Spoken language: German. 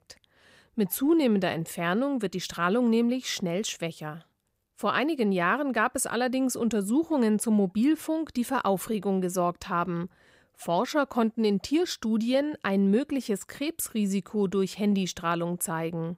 Mit zunehmender Entfernung wird die Strahlung nämlich schnell schwächer. Vor einigen Jahren gab es allerdings Untersuchungen zum Mobilfunk, die für Aufregung gesorgt haben. Forscher konnten in Tierstudien ein mögliches Krebsrisiko durch Handystrahlung zeigen.